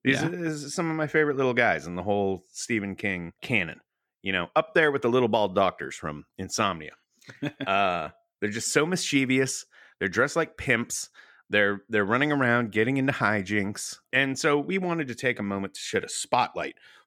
Yeah. These are some of my favorite little guys in the whole Stephen King canon, you know, up there with the little bald doctors from Insomnia. uh, they're just so mischievous. They're dressed like pimps. They're they're running around, getting into hijinks. And so we wanted to take a moment to shed a spotlight